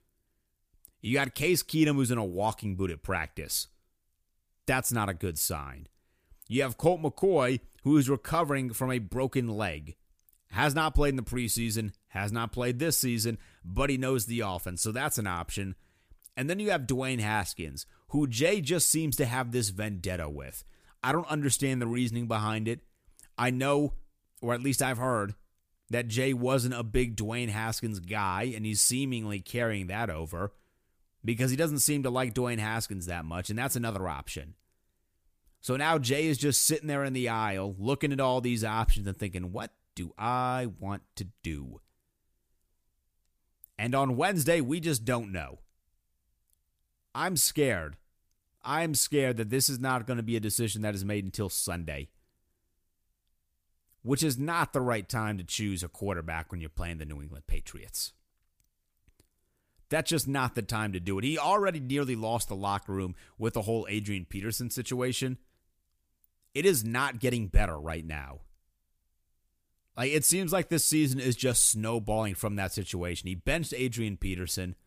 You got Case Keenum, who's in a walking boot at practice. That's not a good sign. You have Colt McCoy, who is recovering from a broken leg. Has not played in the preseason, has not played this season, but he knows the offense, so that's an option. And then you have Dwayne Haskins, who Jay just seems to have this vendetta with. I don't understand the reasoning behind it. I know, or at least I've heard, that Jay wasn't a big Dwayne Haskins guy, and he's seemingly carrying that over because he doesn't seem to like Dwayne Haskins that much, and that's another option. So now Jay is just sitting there in the aisle looking at all these options and thinking, what do I want to do? And on Wednesday, we just don't know. I'm scared. I'm scared that this is not going to be a decision that is made until Sunday. Which is not the right time to choose a quarterback when you're playing the New England Patriots. That's just not the time to do it. He already nearly lost the locker room with the whole Adrian Peterson situation. It is not getting better right now. Like it seems like this season is just snowballing from that situation. He benched Adrian Peterson,